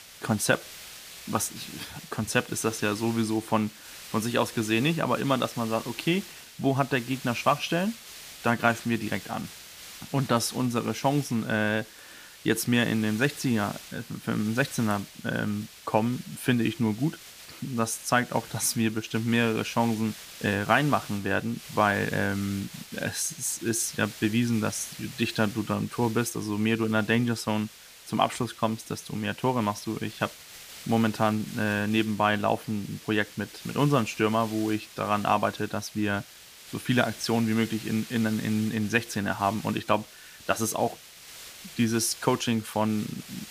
Konzept, was ist? Konzept ist, das ja sowieso von, von sich aus gesehen nicht, aber immer, dass man sagt, okay, wo hat der Gegner Schwachstellen? Da greifen wir direkt an. Und dass unsere Chancen äh, jetzt mehr in den äh, 16er äh, kommen, finde ich nur gut. Das zeigt auch, dass wir bestimmt mehrere Chancen äh, reinmachen werden, weil ähm, es, es ist ja bewiesen, dass je dichter du dann Tor bist, also mehr du in der Danger Zone zum Abschluss kommst, desto mehr Tore machst du. Ich habe momentan äh, nebenbei laufend ein Projekt mit, mit unseren Stürmer, wo ich daran arbeite, dass wir so viele Aktionen wie möglich in, in, in, in 16er haben. Und ich glaube, das ist auch dieses Coaching von,